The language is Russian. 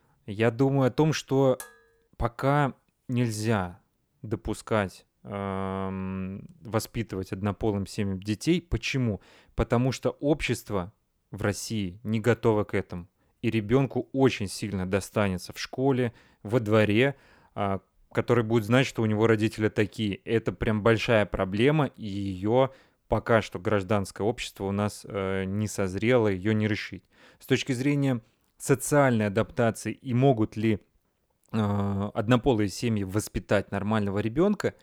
я думаю о том, что пока нельзя допускать воспитывать однополым семьям детей. Почему? Потому что общество в России не готово к этому. И ребенку очень сильно достанется в школе, во дворе, который будет знать, что у него родители такие. Это прям большая проблема, и ее пока что гражданское общество у нас не созрело, ее не решить. С точки зрения социальной адаптации и могут ли однополые семьи воспитать нормального ребенка,